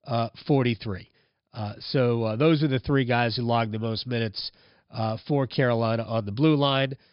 uh, uh, so uh, those are the three guys who logged the most minutes. Uh, for Carolina on the blue line.